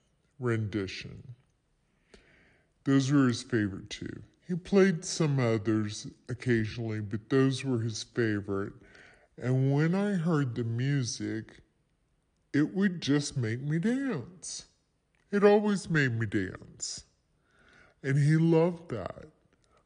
rendition. Those were his favorite two. He played some others occasionally, but those were his favorite. And when I heard the music, it would just make me dance. It always made me dance. And he loved that.